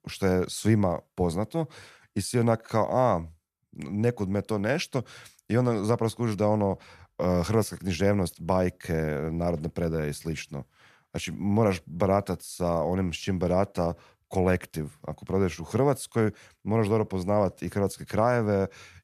što je svima poznato. I si onak kao, a, nekud me to nešto. I onda zapravo skušaš da ono hrvatska književnost, bajke, narodne predaje i slično. Znači, moraš baratat sa onim s čim barata kolektiv. Ako prodeš u Hrvatskoj, moraš dobro poznavat i hrvatske krajeve,